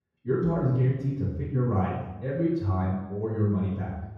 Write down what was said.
your part is guaranteed to fit your ride every time or your money back.